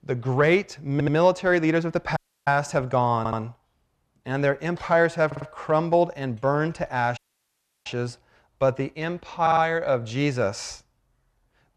The great military leaders of the past have gone, and their empires have crumbled and burned to ashes, but the empire of Jesus.